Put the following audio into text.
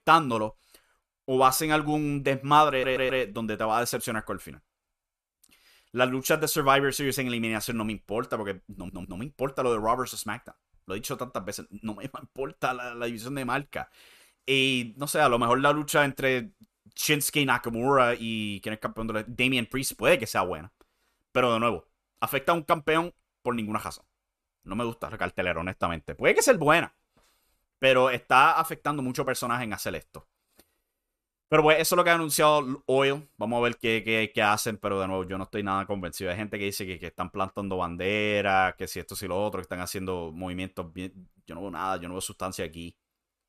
O vas en algún desmadre. Donde te va a decepcionar con el final. Las luchas de Survivor Series en el eliminación. No me importa. Porque no me importa lo de Raw SmackDown. Lo he dicho tantas veces. No me importa la, la división de marca. Y no sé. A lo mejor la lucha entre Shinsuke Nakamura. Y quien es campeón de la-? Damian Priest. Puede que sea buena. Pero de nuevo. Afecta a un campeón por ninguna razón. No me gusta la cartelera, honestamente. Puede que sea buena. Pero está afectando mucho a personajes personaje en hacer esto. Pero bueno, eso es lo que ha anunciado Oil. Vamos a ver qué, qué, qué hacen. Pero de nuevo, yo no estoy nada convencido. Hay gente que dice que, que están plantando banderas. Que si esto, si lo otro. Que están haciendo movimientos. Bien. Yo no veo nada. Yo no veo sustancia aquí.